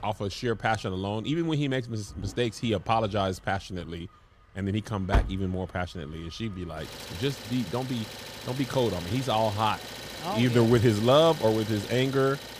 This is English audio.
off of sheer passion alone even when he makes mis- mistakes he apologized passionately and then he come back even more passionately and she'd be like so just be don't be don't be cold on me he's all hot oh, either yeah. with his love or with his anger